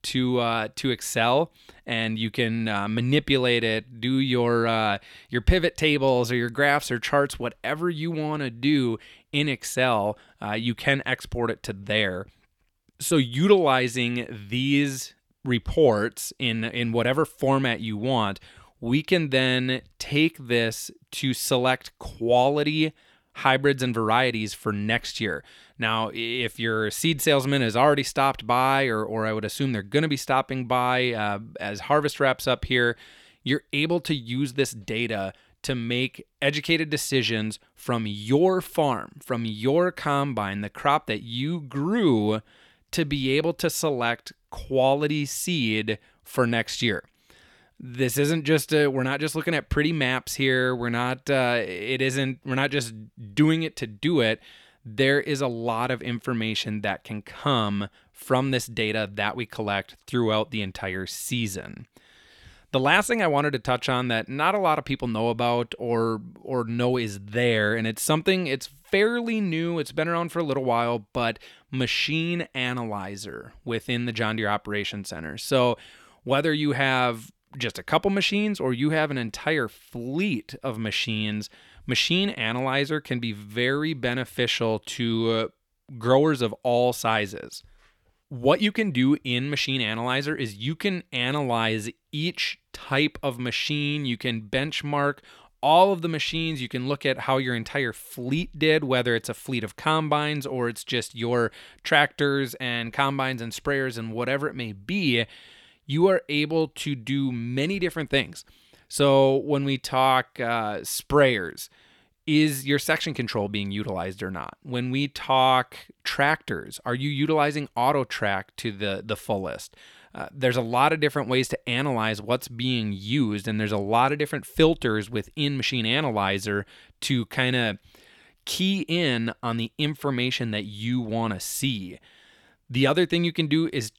to, uh, to excel and you can uh, manipulate it do your, uh, your pivot tables or your graphs or charts whatever you want to do in excel uh, you can export it to there so utilizing these reports in in whatever format you want, we can then take this to select quality hybrids and varieties for next year. Now, if your seed salesman has already stopped by or, or I would assume they're going to be stopping by uh, as harvest wraps up here, you're able to use this data to make educated decisions from your farm, from your combine, the crop that you grew, to be able to select quality seed for next year. This isn't just, a, we're not just looking at pretty maps here. We're not, uh, it isn't, we're not just doing it to do it. There is a lot of information that can come from this data that we collect throughout the entire season. The last thing I wanted to touch on that not a lot of people know about or or know is there, and it's something it's fairly new it's been around for a little while but machine analyzer within the John Deere operation center so whether you have just a couple machines or you have an entire fleet of machines machine analyzer can be very beneficial to uh, growers of all sizes what you can do in machine analyzer is you can analyze each type of machine you can benchmark all of the machines you can look at how your entire fleet did, whether it's a fleet of combines or it's just your tractors and combines and sprayers and whatever it may be. You are able to do many different things. So when we talk uh, sprayers, is your section control being utilized or not? When we talk tractors, are you utilizing auto track to the the fullest? Uh, there's a lot of different ways to analyze what's being used, and there's a lot of different filters within Machine Analyzer to kind of key in on the information that you want to see. The other thing you can do is